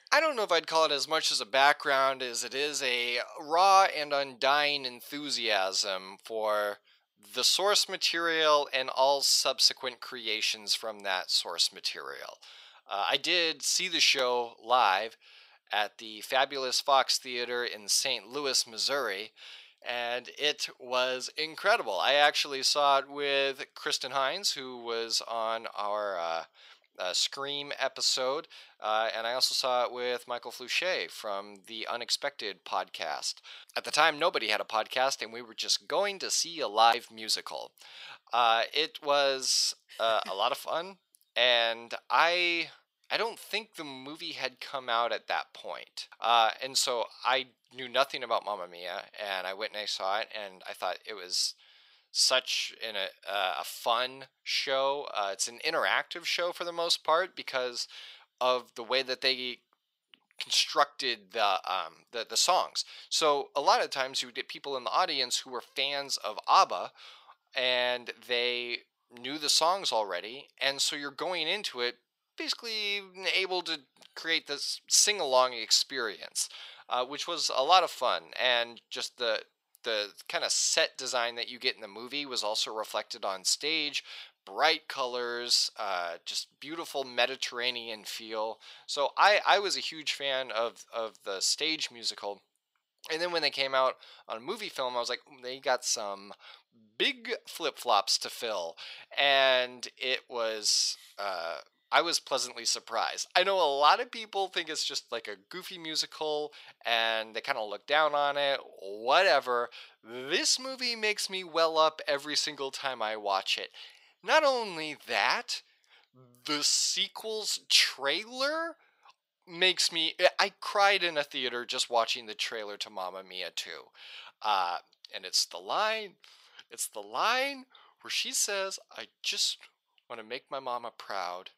I don't know if I'd call it as much as a background as it is a raw and undying enthusiasm for the source material and all subsequent creations from that source material. Uh, I did see the show live at the fabulous Fox Theater in St. Louis, Missouri. And it was incredible. I actually saw it with Kristen Hines, who was on our uh, uh, Scream episode, uh, and I also saw it with Michael Fluchet from the Unexpected podcast. At the time, nobody had a podcast, and we were just going to see a live musical. Uh, it was uh, a lot of fun, and I. I don't think the movie had come out at that point. Uh, and so I knew nothing about Mamma Mia, and I went and I saw it, and I thought it was such an, a, a fun show. Uh, it's an interactive show for the most part because of the way that they constructed the um, the, the songs. So a lot of times you get people in the audience who were fans of ABBA and they knew the songs already. And so you're going into it basically able to create this sing-along experience uh, which was a lot of fun and just the the kind of set design that you get in the movie was also reflected on stage bright colors uh, just beautiful mediterranean feel so i i was a huge fan of of the stage musical and then when they came out on a movie film i was like they got some big flip-flops to fill and it was uh i was pleasantly surprised. i know a lot of people think it's just like a goofy musical and they kind of look down on it, whatever. this movie makes me well up every single time i watch it. not only that, the sequels trailer makes me, i cried in a theater just watching the trailer to mama mia 2. Uh, and it's the line, it's the line where she says, i just want to make my mama proud